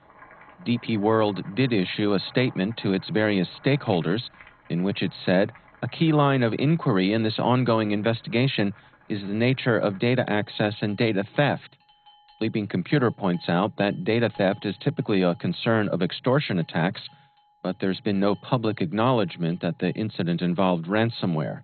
dp world did issue a statement to its various stakeholders in which it said a key line of inquiry in this ongoing investigation is the nature of data access and data theft bleeping computer points out that data theft is typically a concern of extortion attacks but there's been no public acknowledgment that the incident involved ransomware